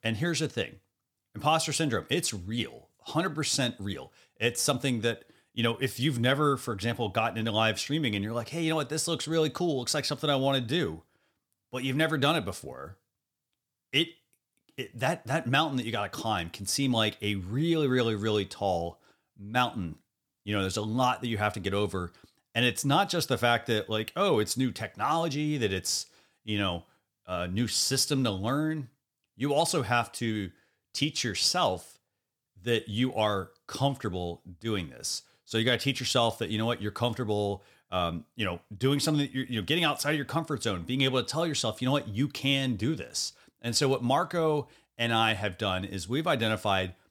And here's the thing, imposter syndrome it's real 100% real it's something that you know if you've never for example gotten into live streaming and you're like hey you know what this looks really cool it looks like something i want to do but you've never done it before it, it that that mountain that you got to climb can seem like a really really really tall mountain you know there's a lot that you have to get over and it's not just the fact that like oh it's new technology that it's you know a new system to learn you also have to Teach yourself that you are comfortable doing this. So, you got to teach yourself that you know what, you're comfortable, um, you know, doing something that you're, you're getting outside of your comfort zone, being able to tell yourself, you know what, you can do this. And so, what Marco and I have done is we've identified